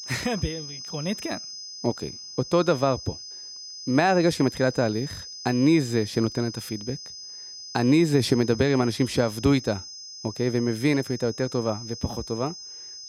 בעקרונית, כן. אוקיי, אותו דבר פה. מהרגע מה שהיא מתחילה תהליך, אני זה שנותן לה את הפידבק, אני זה שמדבר עם אנשים שעבדו איתה, אוקיי, ומבין איפה הייתה יותר טובה ופחות טוב טובה.